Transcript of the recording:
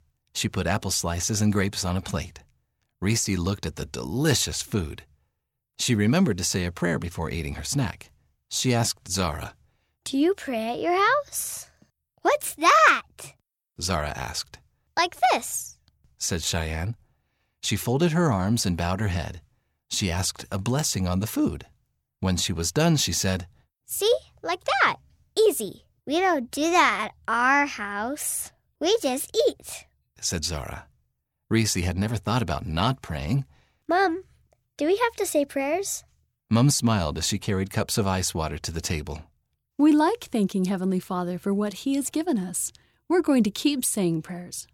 She put apple slices and grapes on a plate. Reese looked at the delicious food. She remembered to say a prayer before eating her snack. She asked Zara, Do you pray at your house? What's that? Zara asked. Like this, said Cheyenne. She folded her arms and bowed her head. She asked a blessing on the food. When she was done, she said, See, like that. Easy. We don't do that at our house. We just eat, said Zara. Reese had never thought about not praying. Mom, do we have to say prayers? Mom smiled as she carried cups of ice water to the table. We like thanking Heavenly Father for what He has given us. We're going to keep saying prayers,